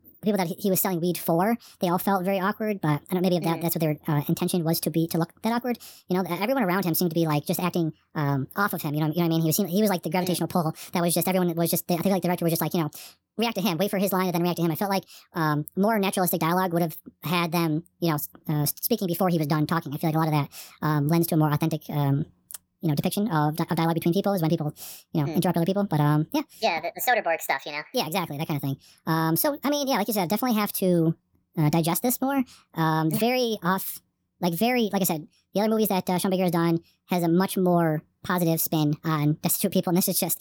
the people that he, he was selling weed for, they all felt very awkward. But I don't know, maybe if that mm-hmm. that's what their uh, intention was to be to look that awkward. You know, everyone around him seemed to be like just acting um, off of him. You know, what, you know what I mean. He was he was like the gravitational mm-hmm. pull that was just everyone was just. They, I think like the director was just like you know, react to him, wait for his line, and then react to him. I felt like um, more naturalistic dialogue would have had them. You know, uh, speaking before he was done talking, I feel like a lot of that um, lends to a more authentic, um, you know, depiction of, di- of dialogue between people is when people, you know, hmm. interrupt other people. But um, yeah, yeah, the the Soderbergh stuff, you know, yeah, exactly that kind of thing. Um, so I mean, yeah, like you said, I definitely have to uh, digest this more. Um, very off, like very, like I said, the other movies that uh, Sean Baker has done has a much more positive spin on destitute people and this is just